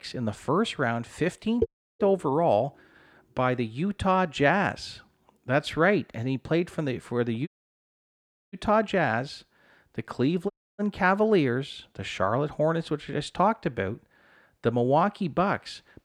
in the first round, 15th overall, by the Utah Jazz? That's right. And he played from the, for the Utah Jazz, the Cleveland Cavaliers, the Charlotte Hornets, which we just talked about, the Milwaukee Bucks.